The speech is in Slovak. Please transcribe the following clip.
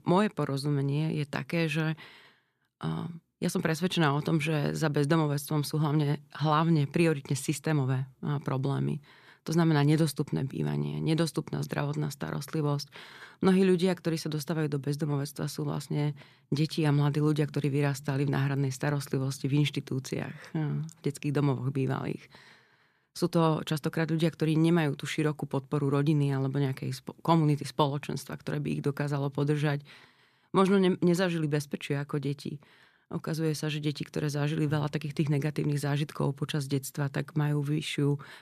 Moje porozumenie je také, že ja som presvedčená o tom, že za bezdomovectvom sú hlavne, hlavne prioritne systémové problémy. To znamená nedostupné bývanie, nedostupná zdravotná starostlivosť. Mnohí ľudia, ktorí sa dostávajú do bezdomovectva, sú vlastne deti a mladí ľudia, ktorí vyrastali v náhradnej starostlivosti v inštitúciách, v detských domovoch bývalých. Sú to častokrát ľudia, ktorí nemajú tú širokú podporu rodiny alebo nejakej komunity, spoločenstva, ktoré by ich dokázalo podržať. Možno nezažili bezpečie ako deti. Okazuje sa, že deti, ktoré zažili veľa takých tých negatívnych zážitkov počas detstva, tak majú vyššiu